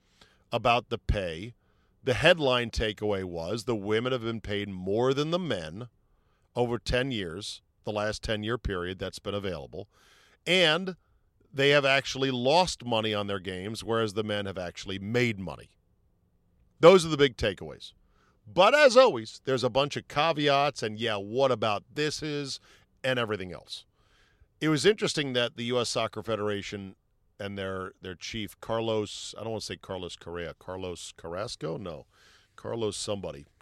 about the pay, the headline takeaway was the women have been paid more than the men over 10 years, the last 10 year period that's been available. And. They have actually lost money on their games, whereas the men have actually made money. Those are the big takeaways. But as always, there's a bunch of caveats, and yeah, what about this is, and everything else. It was interesting that the U.S. Soccer Federation and their their chief Carlos—I don't want to say Carlos Correa, Carlos Carrasco, no, Carlos